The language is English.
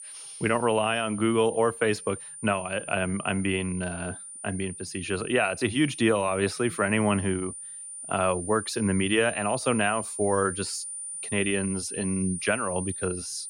we don't rely on Google or Facebook. No, i I'm, I'm being uh, I'm being facetious. Yeah, it's a huge deal, obviously, for anyone who. Uh, works in the media and also now for just Canadians in general, because